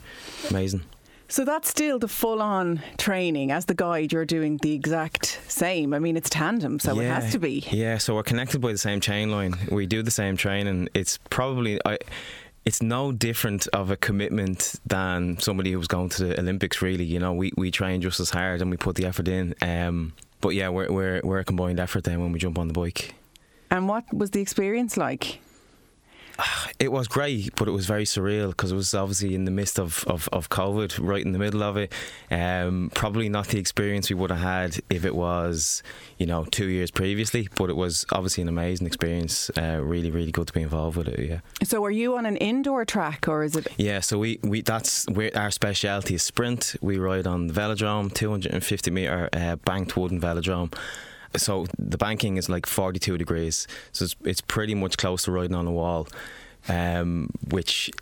Amazing. So that's still the full-on training. As the guide, you're doing the exact same. I mean, it's tandem, so yeah, it has to be. Yeah. So we're connected by the same chain line. We do the same training. It's probably, I, it's no different of a commitment than somebody who's going to the Olympics. Really, you know, we we train just as hard and we put the effort in. Um But yeah, we're we're we're a combined effort then when we jump on the bike. And what was the experience like? It was great, but it was very surreal because it was obviously in the midst of, of, of COVID, right in the middle of it. Um, probably not the experience we would have had if it was, you know, two years previously. But it was obviously an amazing experience. Uh, really, really good to be involved with it. Yeah. So, are you on an indoor track or is it? Yeah. So we we that's we're, our specialty is sprint. We ride on the velodrome, two hundred and fifty meter uh, banked wooden velodrome. So the banking is like forty two degrees. So it's, it's pretty much close to riding on a wall. Um, which